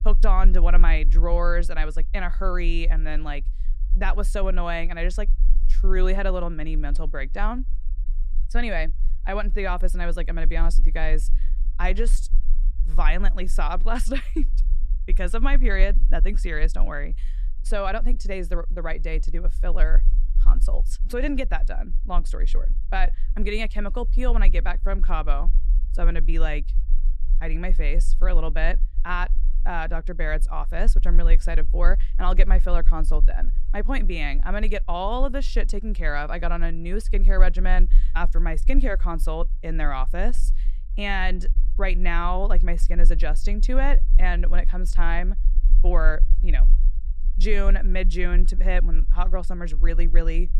hooked on to one of my drawers and i was like in a hurry and then like that was so annoying and i just like truly had a little mini mental breakdown so anyway i went into the office and i was like i'm gonna be honest with you guys i just violently sobbed last night because of my period nothing serious don't worry so i don't think today's the, r- the right day to do a filler consult so i didn't get that done long story short but i'm getting a chemical peel when i get back from cabo so i'm gonna be like hiding my face for a little bit at Uh, Dr. Barrett's office, which I'm really excited for, and I'll get my filler consult then. My point being, I'm gonna get all of this shit taken care of. I got on a new skincare regimen after my skincare consult in their office, and right now, like, my skin is adjusting to it. And when it comes time for you know June, mid June to hit when hot girl summer's really, really